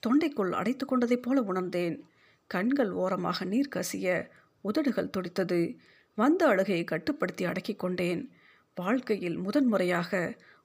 தொண்டைக்குள் அடைத்து கொண்டதைப் போல உணர்ந்தேன் கண்கள் ஓரமாக நீர் கசிய உதடுகள் துடித்தது வந்த அழுகையை கட்டுப்படுத்தி அடக்கிக் கொண்டேன் வாழ்க்கையில் முதன்முறையாக